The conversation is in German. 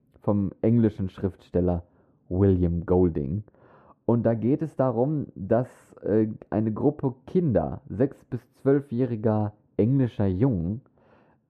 vom englischen Schriftsteller William Golding. Und da geht es darum, dass äh, eine Gruppe Kinder, sechs- bis zwölfjähriger englischer Jungen,